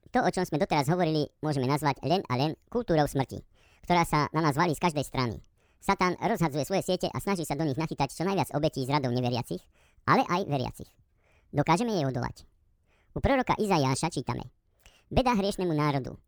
to, o čom sme doteraz hovorili, môžeme nazvať len a len kultúrou smrti, ktorá sa na nás valí z každej strany. Satan rozhadzuje svoje siete a snaží sa do nich nachytať čo najviac obetí z radov neveriacich, ale aj veriacich. Dokážeme jej odolať. U proroka Izajáša čítame Beda hriešnemu národu,